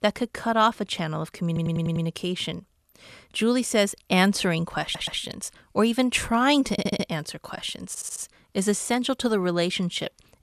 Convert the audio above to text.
that could cut off a channel of communication. Julie says answering questions, or even trying to answer questions, is essential to the relationship